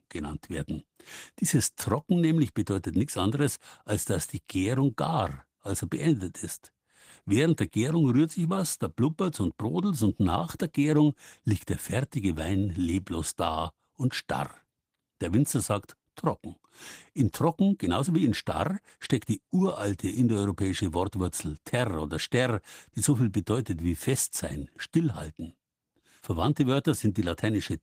genannt werden. Dieses Trocken nämlich bedeutet nichts anderes, als dass die Gärung gar, also beendet ist. Während der Gärung rührt sich was, da blubbert und brodelt's und nach der Gärung liegt der fertige Wein leblos da und starr. Der Winzer sagt, Trocken. In Trocken, genauso wie in Starr, steckt die uralte indoeuropäische Wortwurzel terr oder sterr, die so viel bedeutet wie fest sein, stillhalten. Verwandte Wörter sind die lateinische